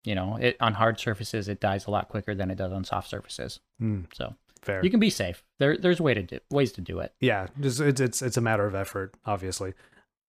you know, it, on hard surfaces it dies a lot quicker than it does on soft surfaces. Mm, so, fair. You can be safe. There there's ways to do ways to do it. Yeah, it's it's it's a matter of effort, obviously.